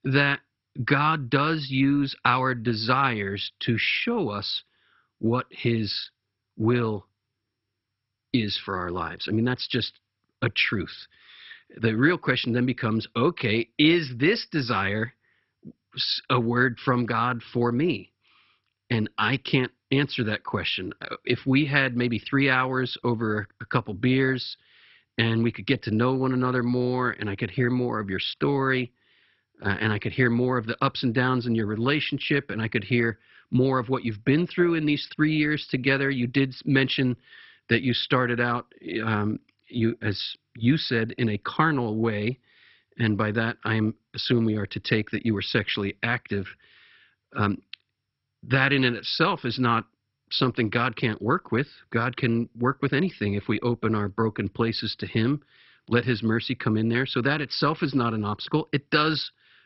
That God does use our desires to show us what His will is for our lives. I mean, that's just a truth. The real question then becomes okay, is this desire a word from God for me? And I can't answer that question. If we had maybe three hours over a couple beers and we could get to know one another more and I could hear more of your story. Uh, and I could hear more of the ups and downs in your relationship, and I could hear more of what you've been through in these three years together. You did mention that you started out, um, you as you said, in a carnal way, and by that I assume we are to take that you were sexually active. Um, that in and it itself is not something God can't work with. God can work with anything if we open our broken places to Him, let His mercy come in there. So that itself is not an obstacle. It does.